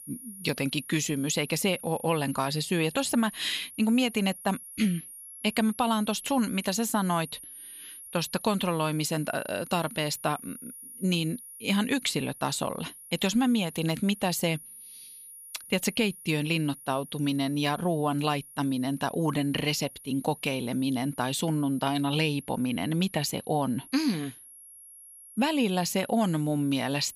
jotenkin kysymys, eikä se ole ollenkaan se syy. Ja tuossa mä niin kuin mietin, että ehkä mä palaan tuosta sun, mitä sä sanoit tuosta kontrolloimisen tarpeesta, niin ihan yksilötasolla. Että jos mä mietin, että mitä se tiedätkö, keittiön linnottautuminen ja ruoan laittaminen tai uuden reseptin kokeileminen tai sunnuntaina leipominen, mitä se on? Mm. Välillä se on mun